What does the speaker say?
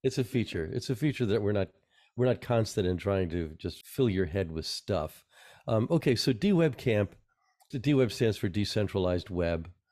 It's a feature. It's a feature that we're not we're not constant in trying to just fill your head with stuff. Um, Okay. So, DWebCamp, the DWeb stands for decentralized web.